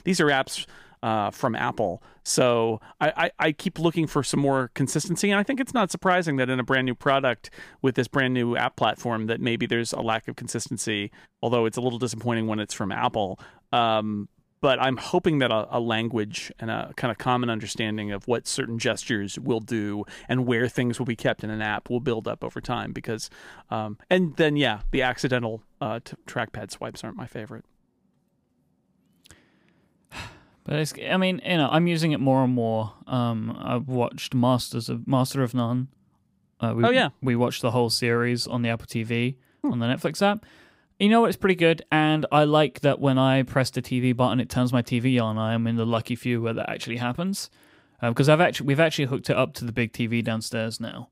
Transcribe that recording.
these are apps uh, from Apple. So I, I, I keep looking for some more consistency. And I think it's not surprising that in a brand new product with this brand new app platform, that maybe there's a lack of consistency, although it's a little disappointing when it's from Apple. Um, But I'm hoping that a a language and a kind of common understanding of what certain gestures will do and where things will be kept in an app will build up over time. Because, um, and then yeah, the accidental uh, trackpad swipes aren't my favorite. But I mean, you know, I'm using it more and more. Um, I've watched Masters of Master of None. Uh, Oh yeah, we watched the whole series on the Apple TV Hmm. on the Netflix app. You know, it's pretty good. And I like that when I press the TV button, it turns my TV on. I am in the lucky few where that actually happens because um, I've actually we've actually hooked it up to the big TV downstairs now